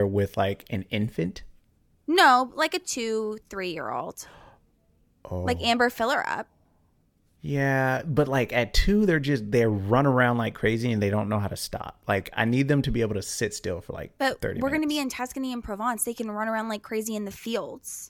with like an infant no like a two three year old oh. like amber filler up yeah but like at two they're just they run around like crazy and they don't know how to stop like i need them to be able to sit still for like but 30 we're minutes. gonna be in tuscany and provence they can run around like crazy in the fields